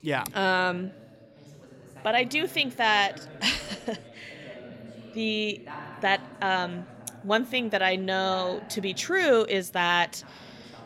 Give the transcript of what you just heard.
Yeah. Um but I do think that the that um one thing that I know to be true is that